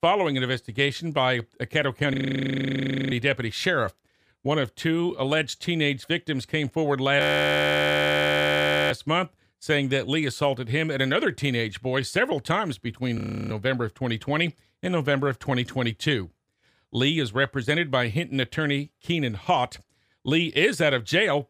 following an investigation by a Caddo County deputy sheriff. One of two alleged teenage victims came forward last month. Saying that Lee assaulted him and another teenage boy several times between November of 2020 and November of 2022. Lee is represented by Hinton attorney Keenan Haught. Lee is out of jail